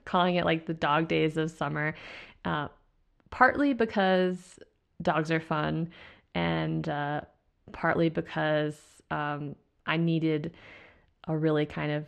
calling it like the dog days of summer uh, partly because dogs are fun and uh, partly because um, i needed a really kind of